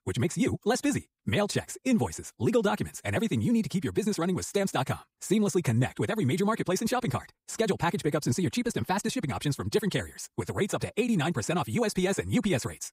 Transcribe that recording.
which makes you less busy. Mail checks, invoices, legal documents, and everything you need to keep your business running with Stamps.com. Seamlessly connect with every major marketplace and shopping cart. Schedule package pickups and see your cheapest and fastest shipping options from different carriers, with rates up to 89% off USPS and UPS rates.